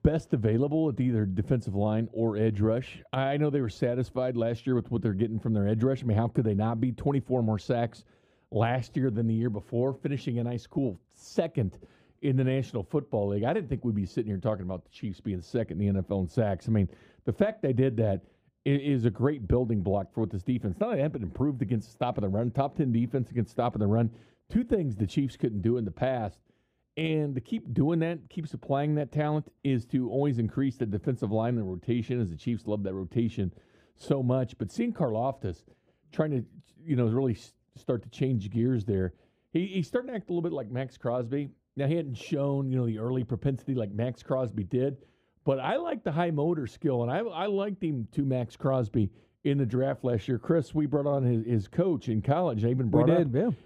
best available at either defensive line or edge rush. I know they were satisfied last year with what they're getting from their edge rush. I mean, how could they not be? 24 more sacks last year than the year before, finishing a nice cool second in the National Football League. I didn't think we'd be sitting here talking about the Chiefs being second in the NFL in sacks. I mean, the fact they did that is a great building block for what this defense. Not only have they been improved against the stop of the run, top 10 defense against the stop of the run, two things the Chiefs couldn't do in the past and to keep doing that keep supplying that talent is to always increase the defensive line the rotation as the chiefs love that rotation so much but seeing carloftis trying to you know really start to change gears there he, he's starting to act a little bit like max crosby now he hadn't shown you know the early propensity like max crosby did but I like the high motor skill, and I I liked him to Max Crosby in the draft last year. Chris, we brought on his, his coach in college. I even brought we did, up, yeah.